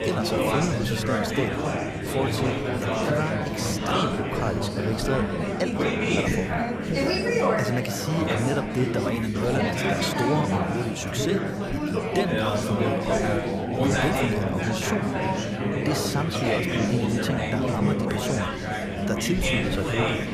ellers har fundet hos islamisk stat i forhold til, at de var ekstremt byråkratiske og registrerede alt, hvad der foregik. Altså man kan sige, at netop det, der var en af nøglerne til deres store og hurtige succes, at de i den grad formåede at opbygge en velfungerende organisation, det er samtidig også blevet en af de ting, der rammer de personer, der tilsluttede sig af gruppen